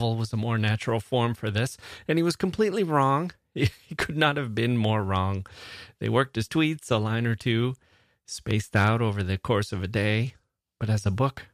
was a more natural form for this, and he was completely wrong. He could not have been more wrong. They worked his tweets, a line or two, spaced out over the course of a day, but as a book,